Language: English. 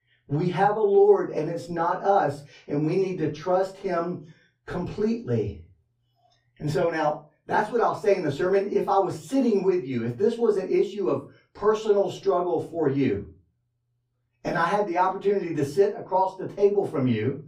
we have a lord and it's not us and we need to trust him completely and so now that's what i'll say in the sermon if i was sitting with you if this was an issue of personal struggle for you and i had the opportunity to sit across the table from you